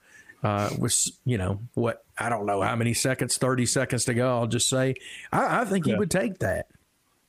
uh, was you know what I don't know how many seconds, 30 seconds to go. I'll just say I I think he would take that.